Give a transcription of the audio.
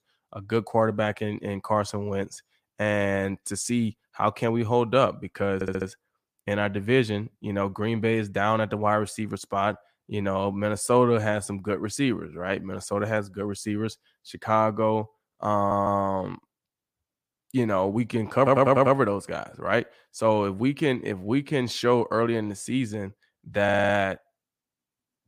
a good quarterback in, in Carson Wentz, and to see how can we hold up because in our division, you know, Green Bay is down at the wide receiver spot. You know, Minnesota has some good receivers, right? Minnesota has good receivers. Chicago, um, you know, we can cover those guys, right? So if we can, if we can show early in the season that